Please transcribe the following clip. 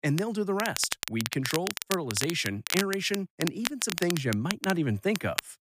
and they'll do the rest: weed control, fertilization, aeration, and even some things you might not even think of.